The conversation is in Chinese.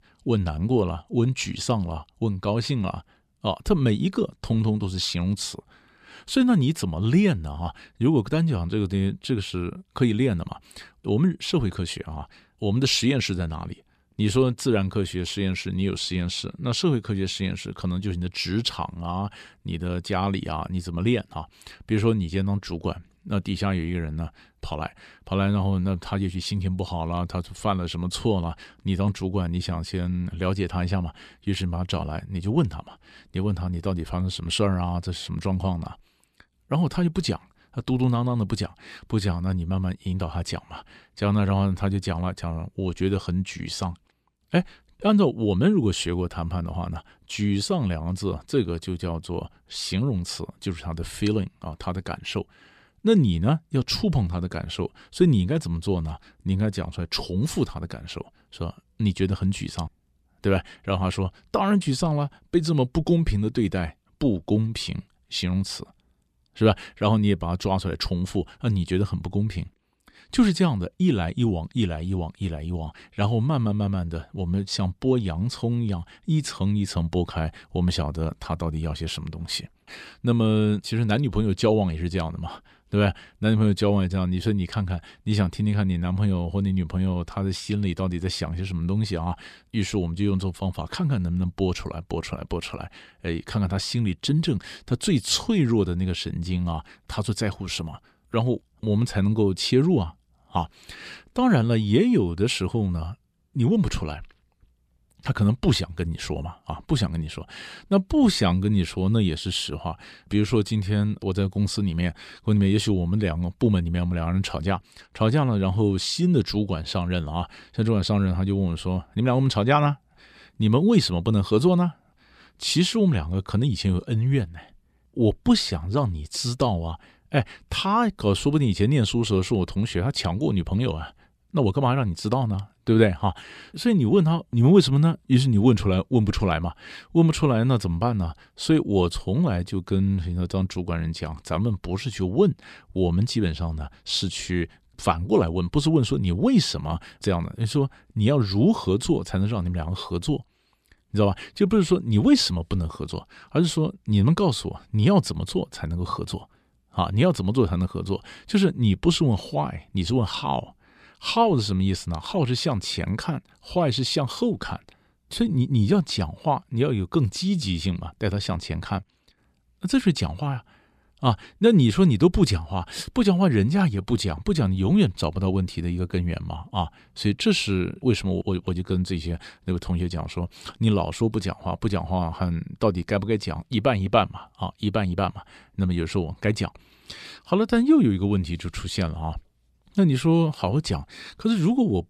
，问难过了，问沮丧了，问高兴了，啊，它每一个通通都是形容词，所以那你怎么练呢？哈，如果单讲这个东西，这个是可以练的嘛？我们社会科学啊，我们的实验室在哪里？你说自然科学实验室，你有实验室，那社会科学实验室可能就是你的职场啊，你的家里啊，你怎么练啊？比如说你先当主管。那底下有一个人呢，跑来跑来，然后那他也许心情不好了，他就犯了什么错了？你当主管，你想先了解他一下嘛？于是你把他找来，你就问他嘛，你问他你到底发生什么事儿啊？这是什么状况呢？然后他就不讲，他嘟嘟囔囔的不讲，不讲，那你慢慢引导他讲嘛。讲呢，然后他就讲了，讲了，我觉得很沮丧。哎，按照我们如果学过谈判的话呢，沮丧两个字，这个就叫做形容词，就是他的 feeling 啊，他的感受。那你呢？要触碰他的感受，所以你应该怎么做呢？你应该讲出来，重复他的感受，是吧？你觉得很沮丧，对吧？然后他说当然沮丧了，被这么不公平的对待，不公平，形容词，是吧？然后你也把他抓出来，重复，那、啊、你觉得很不公平，就是这样的一来一往，一来一往，一来一往，然后慢慢慢慢的，我们像剥洋葱一样，一层一层剥开，我们晓得他到底要些什么东西。那么其实男女朋友交往也是这样的嘛。对不对？男女朋友交往也这样。你说，你看看，你想听听看你男朋友或你女朋友他的心里到底在想些什么东西啊？于是我们就用这种方法，看看能不能播出来，播出来，播出来，哎，看看他心里真正他最脆弱的那个神经啊，他最在乎什么，然后我们才能够切入啊啊！当然了，也有的时候呢，你问不出来。他可能不想跟你说嘛，啊，不想跟你说，那不想跟你说，那也是实话。比如说今天我在公司里面，公司里面也许我们两个部门里面我们两个人吵架，吵架了，然后新的主管上任了啊，新主管上任他就问我说：“你们两个我们吵架呢？你们为什么不能合作呢？”其实我们两个可能以前有恩怨呢，我不想让你知道啊，哎，他可说不定以前念书的时候是我同学，他抢过女朋友啊，那我干嘛让你知道呢？对不对哈？所以你问他你们为什么呢？于是你问出来问不出来嘛？问不出来那怎么办呢？所以我从来就跟那个当主管人讲，咱们不是去问，我们基本上呢是去反过来问，不是问说你为什么这样的，你说你要如何做才能让你们两个合作，你知道吧？就不是说你为什么不能合作，而是说你们告诉我你要怎么做才能够合作啊？你要怎么做才能合作？就是你不是问 why，你是问 how。好是什么意思呢？好是向前看，坏是向后看。所以你你要讲话，你要有更积极性嘛，带他向前看，那这是讲话呀、啊，啊，那你说你都不讲话，不讲话人家也不讲，不讲你永远找不到问题的一个根源嘛，啊，所以这是为什么我我,我就跟这些那位同学讲说，你老说不讲话，不讲话很，很到底该不该讲，一半一半嘛，啊，一半一半嘛。那么有时候我该讲，好了，但又有一个问题就出现了啊。那你说好好讲，可是如果我